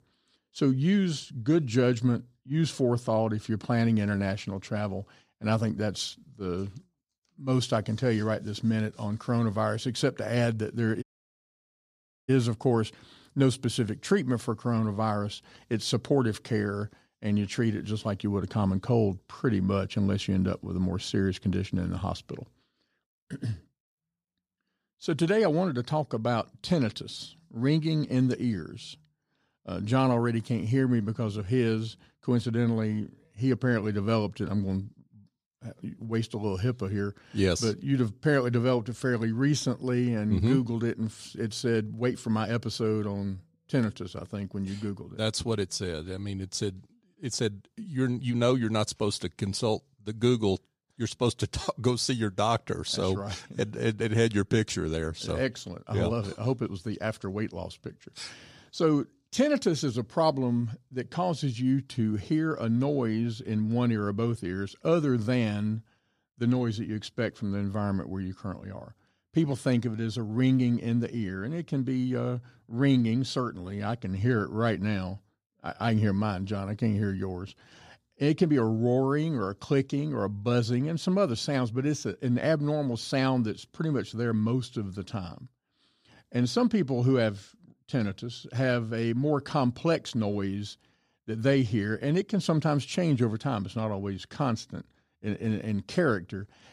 So use good judgment, use forethought if you're planning international travel. And I think that's the most I can tell you right this minute on coronavirus, except to add that there is, of course, no specific treatment for coronavirus. It's supportive care, and you treat it just like you would a common cold, pretty much, unless you end up with a more serious condition in the hospital. So, today I wanted to talk about tinnitus, ringing in the ears. Uh, John already can't hear me because of his. Coincidentally, he apparently developed it. I'm going to waste a little HIPAA here. Yes. But you'd have apparently developed it fairly recently and mm-hmm. Googled it, and it said, wait for my episode on tinnitus, I think, when you Googled it. That's what it said. I mean, it said, it said you're, you know, you're not supposed to consult the Google. You're supposed to talk, go see your doctor, so right. it, it, it had your picture there. So excellent, I yeah. love it. I hope it was the after weight loss picture. So tinnitus is a problem that causes you to hear a noise in one ear or both ears, other than the noise that you expect from the environment where you currently are. People think of it as a ringing in the ear, and it can be uh, ringing. Certainly, I can hear it right now. I, I can hear mine, John. I can't hear yours. It can be a roaring or a clicking or a buzzing and some other sounds, but it's an abnormal sound that's pretty much there most of the time. And some people who have tinnitus have a more complex noise that they hear, and it can sometimes change over time. It's not always constant in, in, in character.